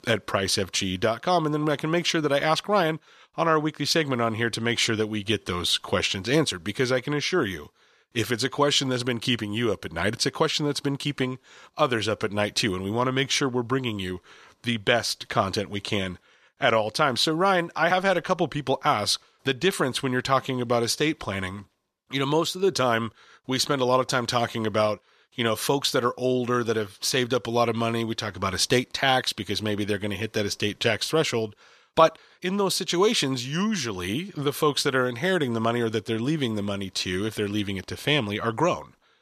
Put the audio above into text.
at pricefg.com. And then I can make sure that I ask Ryan on our weekly segment on here to make sure that we get those questions answered. Because I can assure you, if it's a question that's been keeping you up at night, it's a question that's been keeping others up at night too. And we want to make sure we're bringing you the best content we can at all times. So, Ryan, I have had a couple people ask the difference when you're talking about estate planning. You know, most of the time we spend a lot of time talking about, you know, folks that are older that have saved up a lot of money. We talk about estate tax because maybe they're going to hit that estate tax threshold. But in those situations, usually the folks that are inheriting the money or that they're leaving the money to, if they're leaving it to family, are grown.